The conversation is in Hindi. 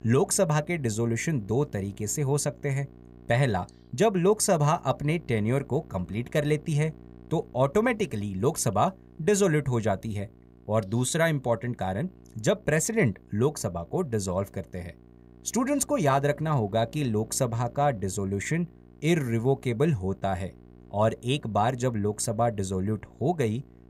लोकसभा के डिसोल्यूशन दो तरीके से हो सकते हैं पहला जब लोकसभा अपने टेन्योर को कंप्लीट कर लेती है तो ऑटोमेटिकली लोकसभा डिजोल्यूट हो जाती है और दूसरा इंपॉर्टेंट कारण जब प्रेसिडेंट लोकसभा को डिसॉल्व करते हैं स्टूडेंट्स को याद रखना होगा कि लोकसभा का डिसोल्यूशन इबल होता है और एक बार जब लोकसभा हो गई